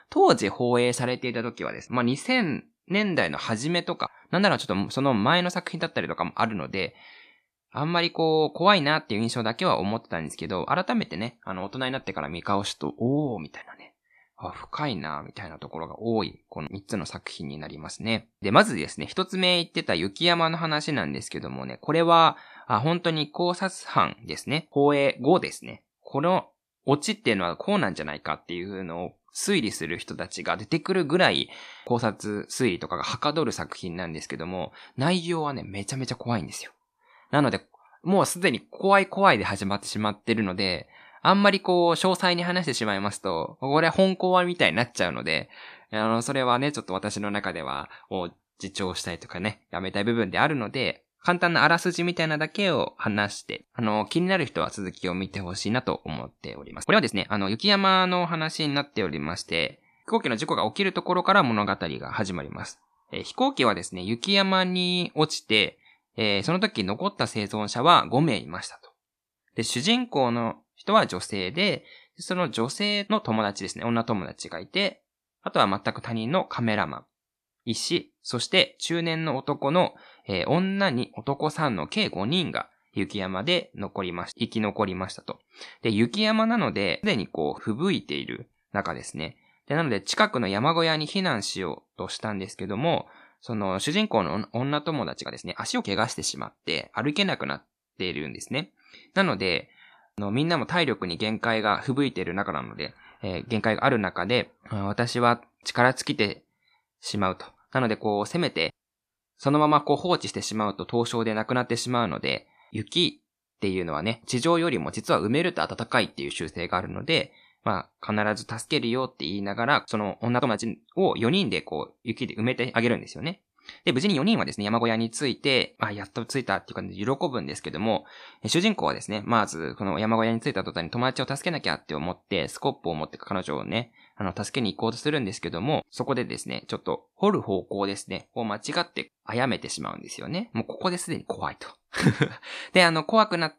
当時放映されていた時はですね、まあ、2000年代の初めとか、なんならちょっとその前の作品だったりとかもあるので、あんまりこう、怖いなっていう印象だけは思ってたんですけど、改めてね、あの、大人になってから見返すと、おおーみたいなね、あ深いな、みたいなところが多い、この3つの作品になりますね。で、まずですね、1つ目言ってた雪山の話なんですけどもね、これは、あ本当に考察班ですね、放映後ですね、この、落ちっていうのはこうなんじゃないかっていうのを推理する人たちが出てくるぐらい、考察推理とかがはかどる作品なんですけども、内容はね、めちゃめちゃ怖いんですよ。なので、もうすでに怖い怖いで始まってしまっているので、あんまりこう詳細に話してしまいますと、これは本公はみたいになっちゃうので、あの、それはね、ちょっと私の中では、を自重したいとかね、やめたい部分であるので、簡単なあらすじみたいなだけを話して、あの、気になる人は続きを見てほしいなと思っております。これはですね、あの、雪山の話になっておりまして、飛行機の事故が起きるところから物語が始まります。え飛行機はですね、雪山に落ちて、えー、その時残った生存者は5名いましたと。で、主人公の人は女性で、その女性の友達ですね、女友達がいて、あとは全く他人のカメラマン、医師、そして中年の男の、えー、女に男さんの計5人が雪山で残りました生き残りましたと。で、雪山なので、すでにこう、ふぶいている中ですね。なので、近くの山小屋に避難しようとしたんですけども、その、主人公の女友達がですね、足を怪我してしまって歩けなくなっているんですね。なので、あのみんなも体力に限界が吹ぶいている中なので、えー、限界がある中で、私は力尽きてしまうと。なので、こう、せめて、そのままこう放置してしまうと、凍傷で亡くなってしまうので、雪っていうのはね、地上よりも実は埋めると暖かいっていう習性があるので、まあ、必ず助けるよって言いながら、その女友達を4人でこう、雪で埋めてあげるんですよね。で、無事に4人はですね、山小屋に着いて、あ、やっと着いたっていう感じで喜ぶんですけども、主人公はですね、まず、この山小屋に着いた途端に友達を助けなきゃって思って、スコップを持って彼女をね、あの、助けに行こうとするんですけども、そこでですね、ちょっと掘る方向ですね、を間違って、あめてしまうんですよね。もうここですでに怖いと。で、あの、怖くな